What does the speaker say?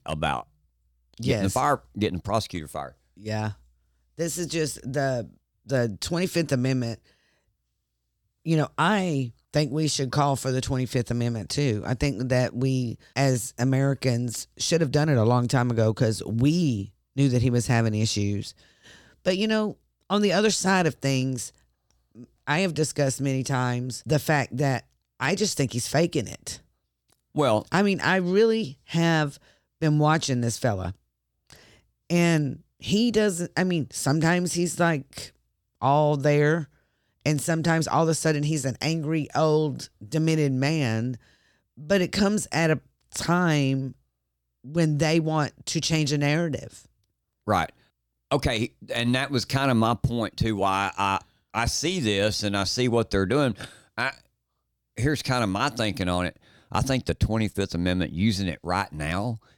about. Getting yes. the, get the prosecutor fired. Yeah. This is just the the 25th Amendment. You know, I think we should call for the 25th Amendment too. I think that we, as Americans, should have done it a long time ago because we knew that he was having issues. But, you know, on the other side of things, I have discussed many times the fact that I just think he's faking it. Well, I mean, I really have been watching this fella. And he doesn't I mean, sometimes he's like all there and sometimes all of a sudden he's an angry old demented man, but it comes at a time when they want to change a narrative. Right. Okay. And that was kind of my point too, why I I see this and I see what they're doing. I here's kind of my thinking on it. I think the twenty fifth amendment using it right now